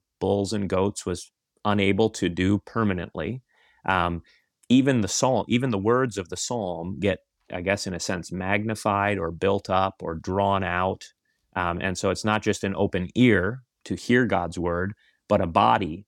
bulls and goats was unable to do permanently. Um, even the psalm, even the words of the psalm get, I guess, in a sense, magnified or built up or drawn out, um, and so it's not just an open ear to hear God's word, but a body